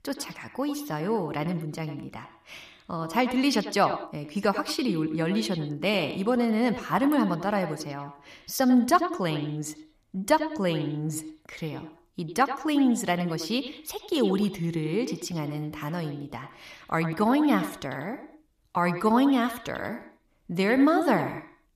있어요. 라는 문장입니다. 어, 잘 들리셨죠? 예, 귀가 확실히 열리셨는데, 이번에는 발음을 한번 따라해보세요. Some ducklings. ducklings. 그래요. 이 ducklings라는 것이 새끼 오리들을 지칭하는 단어입니다. are going after. are going after. their mother.